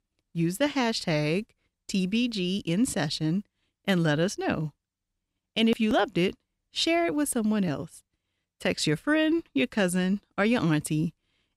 Use the hashtag #TBGInSession. And let us know. And if you loved it, share it with someone else. Text your friend, your cousin, or your auntie